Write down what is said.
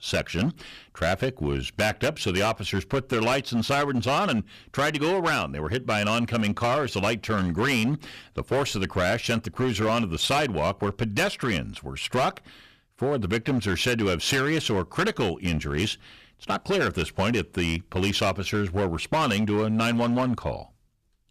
section. Traffic was backed up, so the officers put their lights and sirens on and tried to go around. They were hit by an oncoming car as the light turned green. The force of the crash sent the cruiser onto the sidewalk where pedestrians were struck. Four of the victims are said to have serious or critical injuries. It's not clear at this point if the police officers were responding to a 911 call.